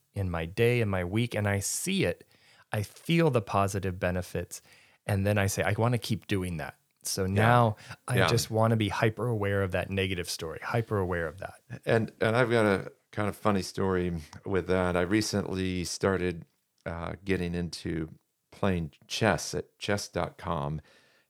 in my day and my week. And I see it, I feel the positive benefits. And then I say, I want to keep doing that. So now yeah. I yeah. just want to be hyper aware of that negative story. Hyper aware of that. And and I've got a kind of funny story with that. I recently started uh, getting into playing chess at chess.com,